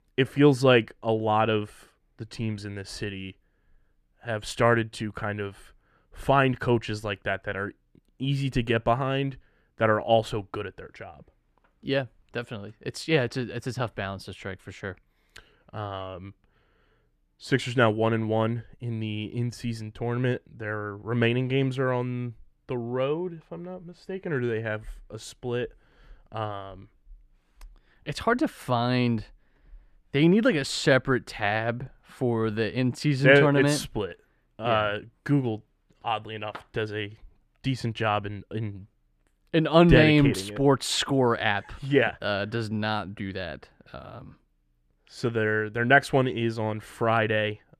it feels like a lot of the teams in this city have started to kind of find coaches like that that are easy to get behind that are also good at their job. Yeah, definitely. It's yeah, it's a, it's a tough balance to strike for sure. Um Sixers now one and one in the in-season tournament. Their remaining games are on the road if I'm not mistaken or do they have a split? Um It's hard to find They need like a separate tab for the in-season tournament. It's split. Uh, Google, oddly enough, does a decent job in in an unnamed sports score app. Yeah, uh, does not do that. Um, So their their next one is on Friday uh,